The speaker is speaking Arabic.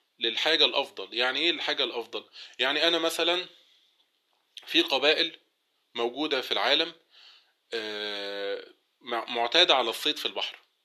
للحاجه الافضل يعني ايه الحاجه الافضل يعني انا مثلا في قبائل موجوده في العالم معتاده على الصيد في البحر